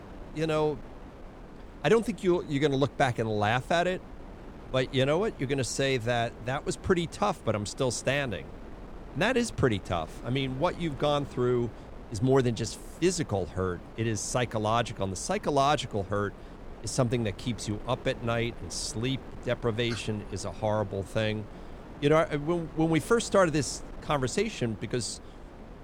you know, I don't think you'll, you're going to look back and laugh at it, but you know what? You're going to say that that was pretty tough, but I'm still standing. And that is pretty tough. I mean, what you've gone through, is more than just physical hurt. It is psychological. And the psychological hurt is something that keeps you up at night, and sleep deprivation is a horrible thing. You know, when, when we first started this conversation, because